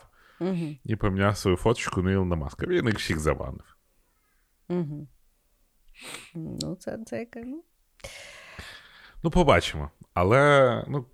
угу. і поміняв свою фоточку на Ілона Маска. Він їх всіх заванив. Угу. Ну, це, це я кажу. Ну, побачимо. Але ну